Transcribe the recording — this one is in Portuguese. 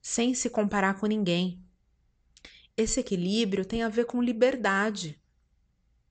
sem se comparar com ninguém. Esse equilíbrio tem a ver com liberdade,